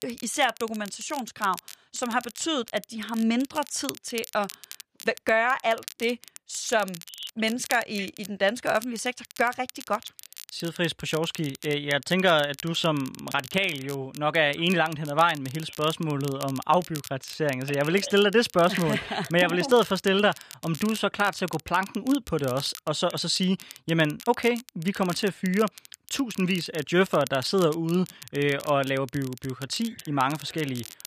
især dokumentationskrav, som har betydet, at de har mindre tid til at gøre alt det, som mennesker i den danske offentlige sektor gør rigtig godt. Sidfris Pochowski, jeg tænker, at du som radikal jo nok er enig langt hen ad vejen med hele spørgsmålet om afbyråkratisering. Så jeg vil ikke stille dig det spørgsmål, men jeg vil i stedet for stille dig, om du er så klar til at gå planken ud på det også, og så, og så sige, jamen okay, vi kommer til at fyre tusindvis af jøffer, der sidder ude øh, og laver byråkrati i mange forskellige